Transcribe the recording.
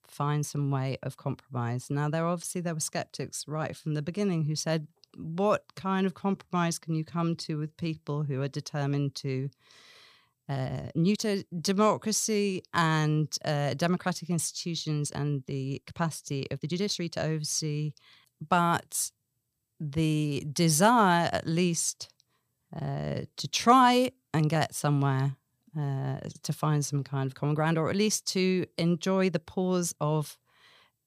find some way of compromise now there obviously there were skeptics right from the beginning who said what kind of compromise can you come to with people who are determined to uh, neuter democracy and uh, democratic institutions and the capacity of the judiciary to oversee but the desire at least uh, to try and get somewhere uh, to find some kind of common ground, or at least to enjoy the pause of